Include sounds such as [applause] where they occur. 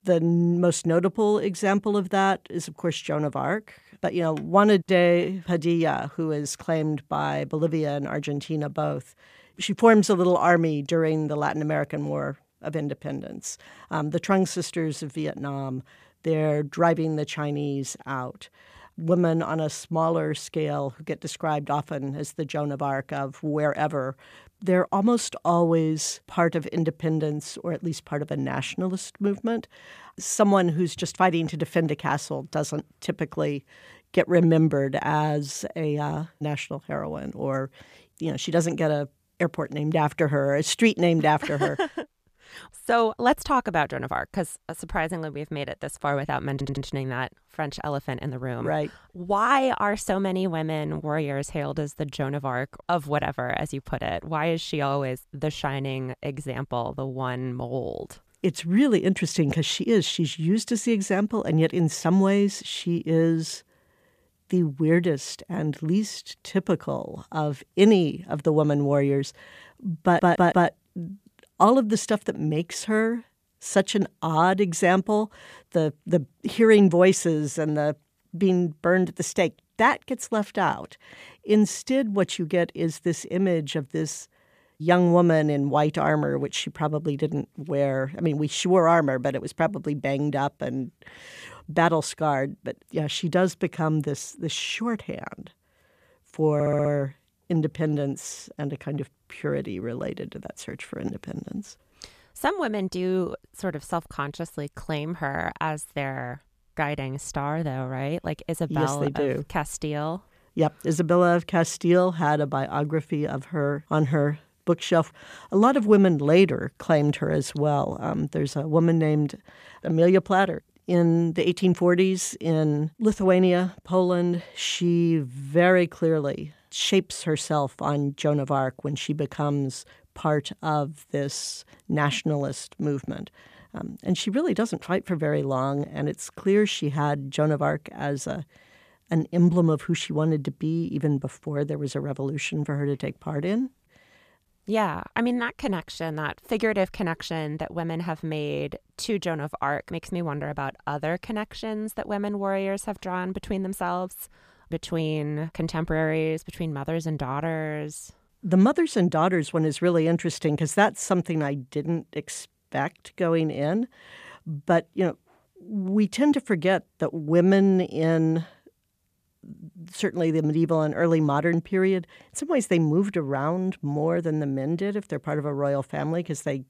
The n- most notable example of that is, of course, Joan of Arc but you know one day padilla who is claimed by bolivia and argentina both she forms a little army during the latin american war of independence um, the trung sisters of vietnam they're driving the chinese out Women on a smaller scale who get described often as the Joan of Arc of wherever they're almost always part of independence or at least part of a nationalist movement. Someone who's just fighting to defend a castle doesn't typically get remembered as a uh, national heroine or you know she doesn't get a airport named after her or a street named after her. [laughs] So let's talk about Joan of Arc because surprisingly, we've made it this far without mentioning that French elephant in the room. Right. Why are so many women warriors hailed as the Joan of Arc of whatever, as you put it? Why is she always the shining example, the one mold? It's really interesting because she is. She's used as the example, and yet in some ways, she is the weirdest and least typical of any of the women warriors. But all of the stuff that makes her such an odd example the, the hearing voices and the being burned at the stake that gets left out instead what you get is this image of this young woman in white armor which she probably didn't wear i mean we sure armor but it was probably banged up and battle scarred but yeah she does become this this shorthand for independence and a kind of purity related to that search for independence. Some women do sort of self consciously claim her as their guiding star though, right? Like Isabella yes, of do. Castile. Yep. Isabella of Castile had a biography of her on her bookshelf. A lot of women later claimed her as well. Um, there's a woman named Amelia Platter in the eighteen forties in Lithuania, Poland, she very clearly shapes herself on Joan of Arc when she becomes part of this nationalist movement um, and she really doesn't fight for very long and it's clear she had Joan of Arc as a an emblem of who she wanted to be even before there was a revolution for her to take part in yeah i mean that connection that figurative connection that women have made to Joan of Arc makes me wonder about other connections that women warriors have drawn between themselves between contemporaries, between mothers and daughters. The mothers and daughters one is really interesting cuz that's something I didn't expect going in. But, you know, we tend to forget that women in certainly the medieval and early modern period, in some ways they moved around more than the men did if they're part of a royal family cuz they